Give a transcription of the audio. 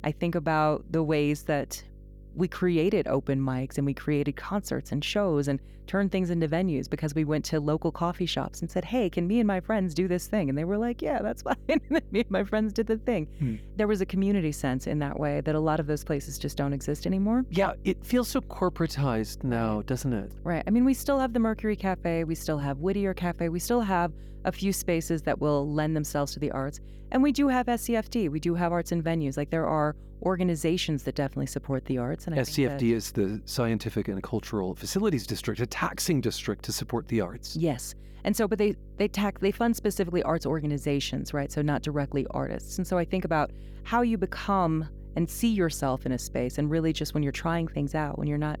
I think about the ways that we created open mics and we created concerts and shows and turned things into venues because we went to local coffee shops and said hey can me and my friends do this thing and they were like yeah that's fine and then me and my friends did the thing hmm. there was a community sense in that way that a lot of those places just don't exist anymore yeah it feels so corporatized now doesn't it right i mean we still have the mercury cafe we still have whittier cafe we still have a few spaces that will lend themselves to the arts and we do have scfd we do have arts and venues like there are Organizations that definitely support the arts and I SCFD think that, is the Scientific and Cultural Facilities District, a taxing district to support the arts. Yes, and so, but they they tax they fund specifically arts organizations, right? So not directly artists. And so I think about how you become and see yourself in a space, and really just when you're trying things out, when you're not.